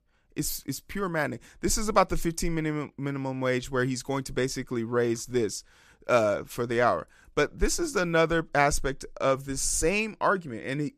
It's it's pure maddening. This is about the fifteen minimum minimum wage where he's going to basically raise this uh for the hour but this is another aspect of the same argument and, he,